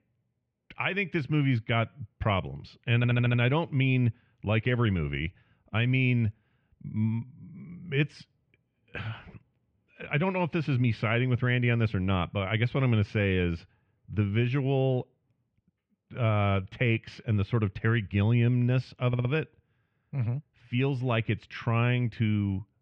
I think this movie's got problems and I don't mean like every movie. I mean, it's, I don't know if this is me siding with Randy on this or not, but I guess what I'm going to say is the visual, uh, takes and the sort of Terry Gilliam ness of it mm-hmm. feels like it's trying to